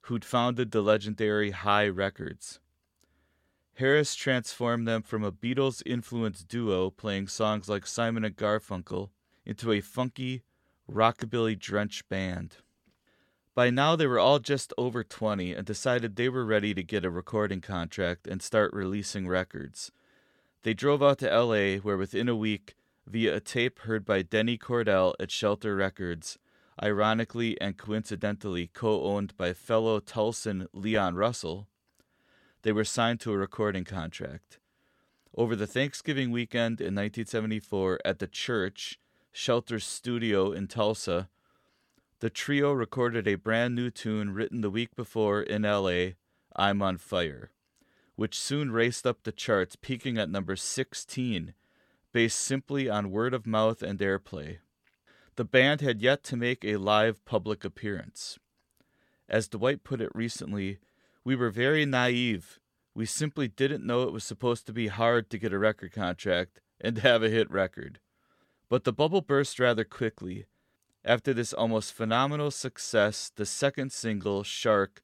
who'd founded the legendary High Records. Harris transformed them from a Beatles influenced duo playing songs like Simon and Garfunkel into a funky, rockabilly drenched band. By now they were all just over twenty and decided they were ready to get a recording contract and start releasing records. They drove out to LA where within a week, via a tape heard by Denny Cordell at Shelter Records, ironically and coincidentally co owned by fellow Tulson Leon Russell, they were signed to a recording contract. Over the Thanksgiving weekend in 1974 at the Church Shelter Studio in Tulsa, the trio recorded a brand new tune written the week before in L.A., I'm on Fire, which soon raced up the charts, peaking at number 16, based simply on word of mouth and airplay. The band had yet to make a live public appearance. As Dwight put it recently, we were very naive. we simply didn't know it was supposed to be hard to get a record contract and have a hit record. but the bubble burst rather quickly. after this almost phenomenal success, the second single, shark,